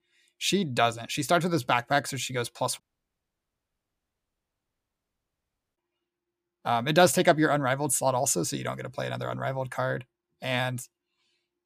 she doesn't she starts with this backpack so she goes plus um it does take up your unrivaled slot also so you don't get to play another unrivaled card and